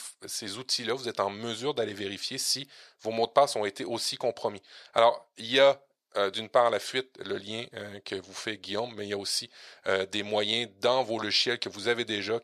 ces outils-là, vous êtes en mesure d'aller vérifier si vos mots de passe ont été aussi compromis. Alors, il y a euh, d'une part la fuite, le lien euh, que vous fait Guillaume, mais il y a aussi euh, des moyens dans vos logiciels que vous avez déjà